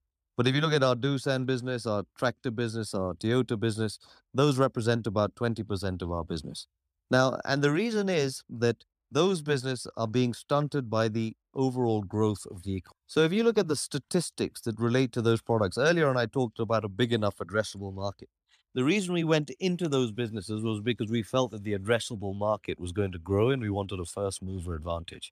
But if you look at our Doosan business, our Tractor business, our Toyota business, those represent about 20% of our business. Now, and the reason is that those businesses are being stunted by the overall growth of the economy. So if you look at the statistics that relate to those products, earlier on I talked about a big enough addressable market. The reason we went into those businesses was because we felt that the addressable market was going to grow and we wanted a first mover advantage.